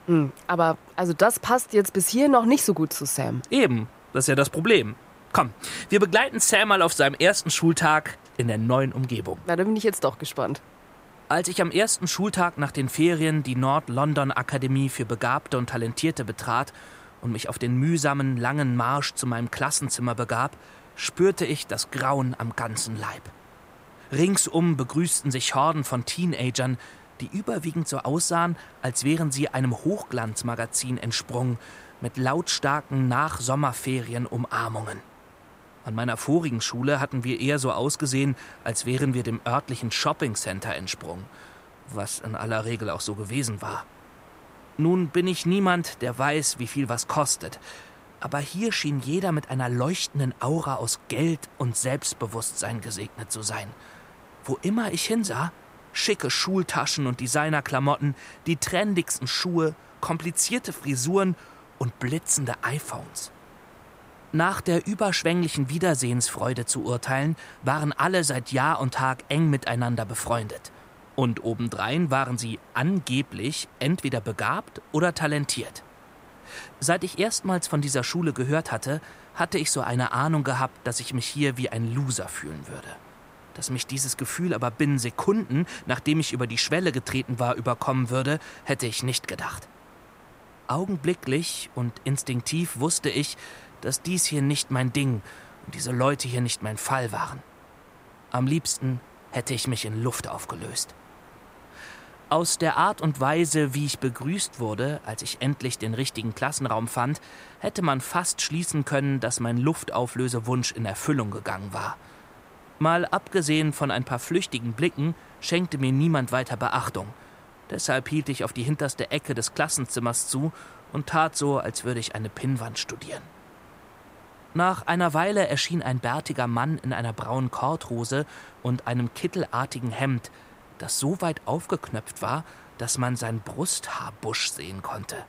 Mhm, aber also das passt jetzt bis hier noch nicht so gut zu Sam. Eben, das ist ja das Problem. Komm, wir begleiten Sam mal auf seinem ersten Schultag in der neuen Umgebung. Na, da bin ich jetzt doch gespannt. Als ich am ersten Schultag nach den Ferien die Nord London Akademie für Begabte und Talentierte betrat, und mich auf den mühsamen langen marsch zu meinem klassenzimmer begab, spürte ich das grauen am ganzen leib. ringsum begrüßten sich horden von teenagern, die überwiegend so aussahen, als wären sie einem hochglanzmagazin entsprungen, mit lautstarken nachsommerferienumarmungen. an meiner vorigen schule hatten wir eher so ausgesehen, als wären wir dem örtlichen shoppingcenter entsprungen, was in aller regel auch so gewesen war. Nun bin ich niemand, der weiß, wie viel was kostet. Aber hier schien jeder mit einer leuchtenden Aura aus Geld und Selbstbewusstsein gesegnet zu sein. Wo immer ich hinsah, schicke Schultaschen und Designerklamotten, die trendigsten Schuhe, komplizierte Frisuren und blitzende iPhones. Nach der überschwänglichen Wiedersehensfreude zu urteilen, waren alle seit Jahr und Tag eng miteinander befreundet. Und obendrein waren sie angeblich entweder begabt oder talentiert. Seit ich erstmals von dieser Schule gehört hatte, hatte ich so eine Ahnung gehabt, dass ich mich hier wie ein Loser fühlen würde. Dass mich dieses Gefühl aber binnen Sekunden, nachdem ich über die Schwelle getreten war, überkommen würde, hätte ich nicht gedacht. Augenblicklich und instinktiv wusste ich, dass dies hier nicht mein Ding und diese Leute hier nicht mein Fall waren. Am liebsten hätte ich mich in Luft aufgelöst. Aus der Art und Weise, wie ich begrüßt wurde, als ich endlich den richtigen Klassenraum fand, hätte man fast schließen können, dass mein Luftauflösewunsch in Erfüllung gegangen war. Mal abgesehen von ein paar flüchtigen Blicken, schenkte mir niemand weiter Beachtung. Deshalb hielt ich auf die hinterste Ecke des Klassenzimmers zu und tat so, als würde ich eine Pinnwand studieren. Nach einer Weile erschien ein bärtiger Mann in einer braunen Kordhose und einem kittelartigen Hemd. Das so weit aufgeknöpft war, dass man sein Brusthaarbusch sehen konnte.